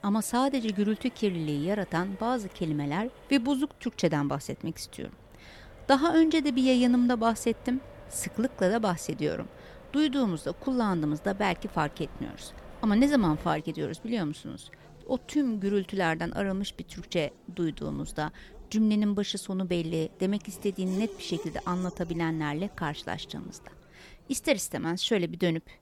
Ama sadece gürültü kirliliği yaratan Bazı kelimeler ve bozuk Türkçeden Bahsetmek istiyorum Daha önce de bir yayınımda bahsettim Sıklıkla da bahsediyorum Duyduğumuzda kullandığımızda belki fark etmiyoruz Ama ne zaman fark ediyoruz biliyor musunuz O tüm gürültülerden Aramış bir Türkçe duyduğumuzda Cümlenin başı sonu belli Demek istediğini net bir şekilde anlatabilenlerle Karşılaştığımızda İster istemez şöyle bir dönüp